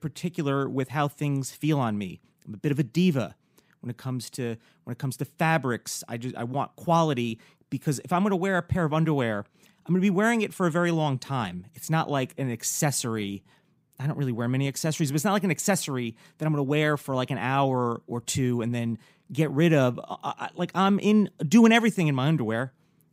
with how things feel on me. I'm a bit of a diva when it comes to when it comes to fabrics. I just I want quality because if I'm gonna wear a pair of underwear, I'm gonna be wearing it for a very long time. It's not like an accessory I don't really wear many accessories, but it's not like an accessory that I'm gonna wear for like an hour or two and then Get rid of uh, I, like I'm in doing everything in my underwear,